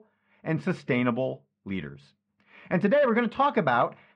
and sustainable leaders. And today we're going to talk about